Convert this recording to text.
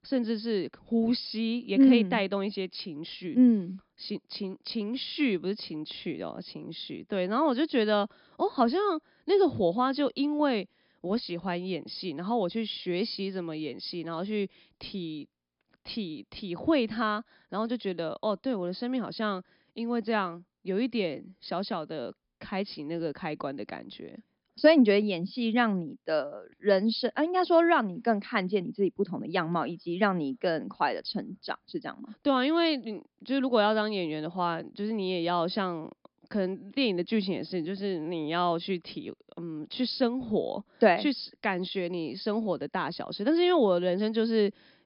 甚至是呼吸也可以带动一些情绪，嗯。嗯情情情绪不是情趣哦，情绪对，然后我就觉得哦，好像那个火花就因为我喜欢演戏，然后我去学习怎么演戏，然后去体体体会它，然后就觉得哦，对，我的生命好像因为这样有一点小小的开启那个开关的感觉。所以你觉得演戏让你的人生啊，应该说让你更看见你自己不同的样貌，以及让你更快的成长，是这样吗？对啊，因为你就是如果要当演员的话，就是你也要像可能电影的剧情也是，就是你要去体嗯去生活，对，去感觉你生活的大小事。但是因为我的人生就是